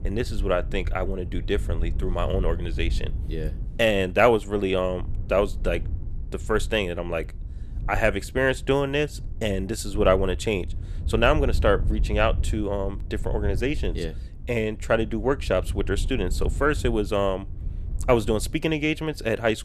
and this is what i think i want to do differently through my own organization yeah and that was really um that was like the first thing that i'm like i have experience doing this and this is what i want to change so now i'm going to start reaching out to um different organizations yeah. and try to do workshops with their students so first it was um i was doing speaking engagements at high